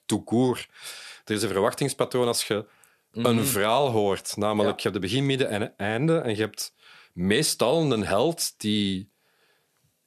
toekoor. Er is een verwachtingspatroon als je mm-hmm. een verhaal hoort. Namelijk, ja. je hebt de begin, midden en het einde. En je hebt meestal een held die